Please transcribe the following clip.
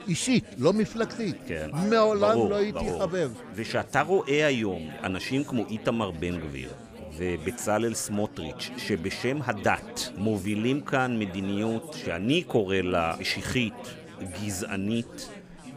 אישית, לא מפלגתית. כן, ברור, ברור. לא הייתי ברור. חבר. ושאתה רואה היום אנשים כמו איתמר בן גביר, ובצלאל סמוטריץ', שבשם הדת מובילים כאן מדיניות שאני קורא לה משיחית, גזענית